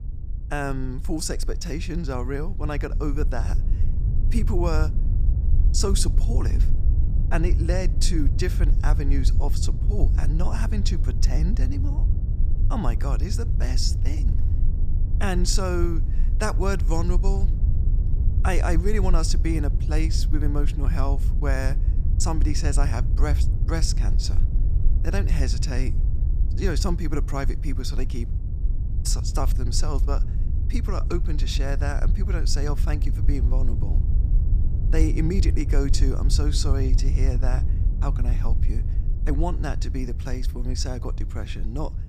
um, false expectations are real. When I got over that, people were so supportive. And it led to different avenues of support and not having to pretend anymore. Oh my God, is the best thing. And so that word vulnerable, I, I really want us to be in a place with emotional health where somebody says, I have breast, breast cancer. They don't hesitate. You know, some people are private people, so they keep stuff to themselves, but people are open to share that. And people don't say, Oh, thank you for being vulnerable. They immediately go to, I'm so sorry to hear that. How can I help you? I want that to be the place when we say, I have got depression, not